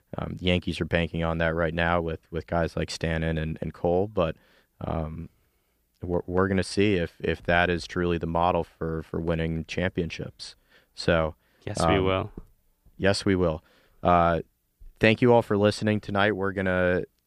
the Yankees are banking on that right now with with guys like Stanton and, and Cole. But, um, we're going to see if if that is truly the model for, for winning championships. So, yes um, we will. Yes we will. Uh, thank you all for listening tonight we're going to